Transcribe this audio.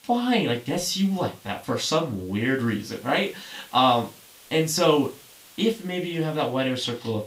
fine. I guess you like that for some weird reason, right? Um, and so, if maybe you have that wider circle of